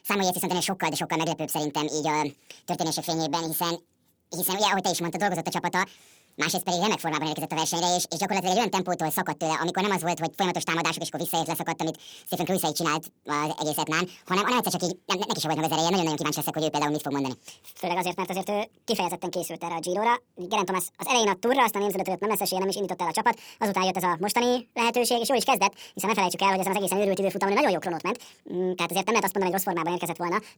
Simon Yates viszont ennél sokkal, de sokkal meglepőbb szerintem így a történések fényében, hiszen hiszen ugye, ahogy te is mondta, dolgozott a csapata, Másrészt pedig remek formában érkezett a versenyre, és, és gyakorlatilag egy olyan tempótól szakadt tőle, amikor nem az volt, hogy folyamatos támadások, és akkor visszaért leszakadt, amit Stephen kruise csinált az egész etnán, hanem, hanem egyszer csak így, nem, neki se volt meg az ereje, nagyon-nagyon kíváncsi leszek, hogy ő például mit fog mondani. Főleg azért, mert azért ő kifejezetten készült erre a giro Gerent Geren Thomas az elején a túrra, aztán érződött, hogy ott nem lesz esélye, nem is indította el a csapat. Azután jött ez a mostani lehetőség, és jól is kezdett, hiszen ne felejtsük el, hogy ezen az egészen őrült időfutamon ő nagyon jó kronót ment. Tehát azért nem lehet azt mondani, hogy rossz formában érkezett volna.